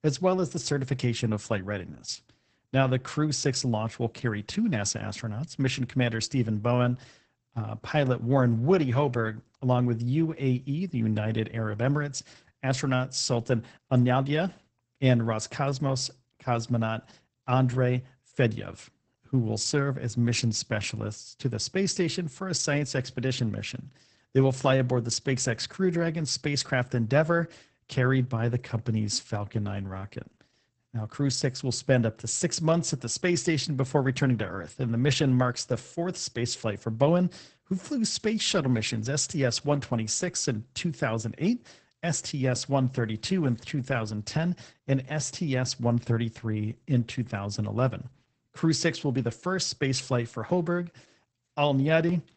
as well as the certification of flight readiness. Now, the Crew-6 launch will carry two NASA astronauts, Mission Commander Stephen Bowen, uh, Pilot Warren Woody Hoberg, along with UAE, the United Arab Emirates, astronaut Sultan Analdia, and Roscosmos cosmonaut Andrei Fedyev. Who will serve as mission specialists to the space station for a science expedition mission? They will fly aboard the SpaceX Crew Dragon spacecraft Endeavour, carried by the company's Falcon 9 rocket. Now, Crew Six will spend up to six months at the space station before returning to Earth, and the mission marks the fourth space flight for Bowen, who flew space shuttle missions STS 126 in 2008, STS 132 in 2010, and STS 133 in 2011. Crew 6 will be the first space flight for Hoburg, Al